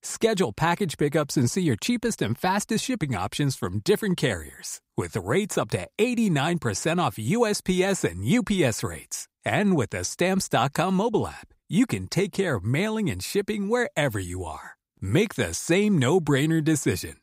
Schedule package pickups and see your cheapest and fastest shipping options from different carriers with rates up to 89% off USPS and UPS rates. And with the stamps.com mobile app, you can take care of mailing and shipping wherever you are. Make the same no-brainer decision